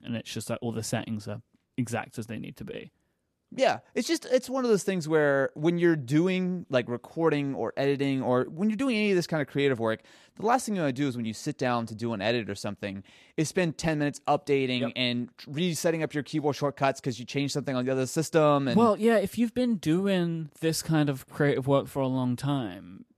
And it's just like all the settings are exact as they need to be yeah it's just it's one of those things where when you're doing like recording or editing or when you're doing any of this kind of creative work the last thing you want to do is when you sit down to do an edit or something is spend 10 minutes updating yep. and resetting up your keyboard shortcuts because you changed something on the other system and- well yeah if you've been doing this kind of creative work for a long time